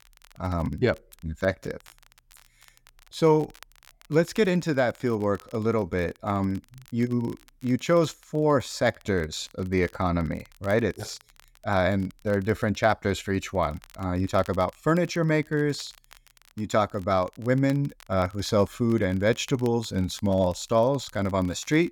um, yep. effective. So let's get into that field work a little bit um, you you chose four sectors of the economy right it's yeah. uh, and there are different chapters for each one uh, you talk about furniture makers you talk about women uh, who sell food and vegetables in small stalls kind of on the street